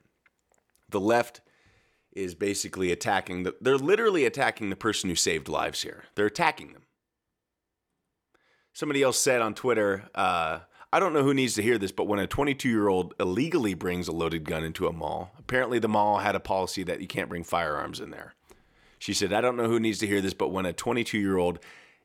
the left is basically attacking, the, they're literally attacking the person who saved lives here. They're attacking them. Somebody else said on Twitter, uh, I don't know who needs to hear this, but when a 22 year old illegally brings a loaded gun into a mall, apparently the mall had a policy that you can't bring firearms in there. She said, I don't know who needs to hear this, but when a 22 year old